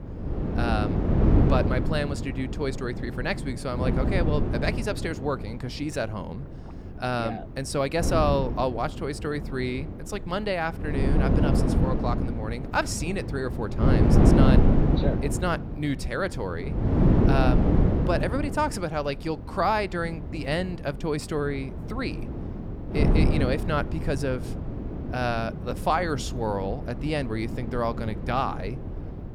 but my plan was to do Toy Story 3 for next week. so I'm like, okay, well, Becky's upstairs working because she's at home. Um, yeah. And so I guess I'll I'll watch Toy Story 3. It's like Monday afternoon. I've been up since four o'clock in the morning. I've seen it three or four times. It's not sure. it's not new territory. Um, but everybody talks about how like you'll cry during the end of Toy Story 3. It, it, you know, if not because of uh, the fire swirl at the end, where you think they're all going to die,